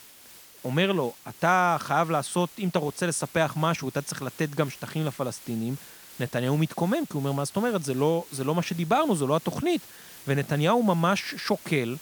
אומר לו, אתה חייב לעשות, אם אתה רוצה לספח משהו, אתה צריך לתת גם שטחים לפלסטינים, נתניהו מתקומם, כי הוא אומר, מה זאת אומרת? זה לא, זה לא מה שדיברנו, זה לא התוכנית. ונתניהו ממש שוקל,